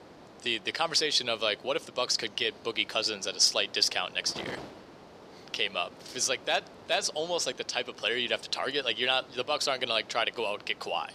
the the conversation of like, what if the Bucks could get Boogie Cousins at a slight discount next year came up? Because, like, that that's almost like the type of player you'd have to target. Like, you're not, the Bucks aren't going to like try to go out and get Kawhi.